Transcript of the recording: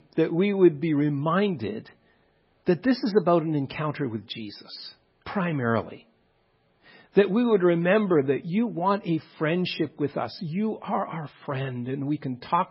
that we would be reminded that this is about an encounter with Jesus, primarily that we would remember that you want a friendship with us you are our friend and we can talk